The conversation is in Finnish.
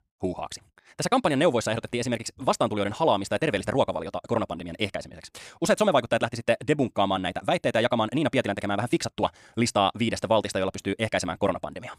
huuhaaksi. Tässä kampanjan neuvoissa ehdotettiin esimerkiksi vastaantulijoiden halaamista ja terveellistä ruokavaliota koronapandemian ehkäisemiseksi. Useat somevaikuttajat lähti sitten debunkkaamaan näitä väitteitä ja jakamaan Niina Pietilän tekemään vähän fiksattua listaa viidestä valtista, joilla pystyy ehkäisemään koronapandemiaa.